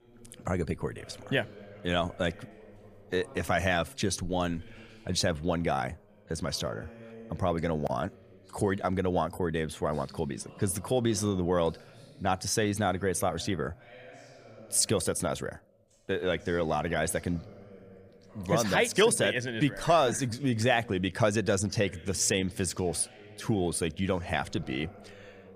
Probably going to pay Corey Davis more. Yeah. You know, like if I have just one, I just have one guy as my starter. I'm probably gonna want Corey. I'm gonna want Corey Davis. before I want Cole Beasley. the Cole Beasley. because the Colbys of the world. Not to say he's not a great slot receiver. Skill set's not as rare. Like there are a lot of guys that can run that skill set. Isn't as because rare. exactly because it doesn't take the same physical tools. Like you don't have to be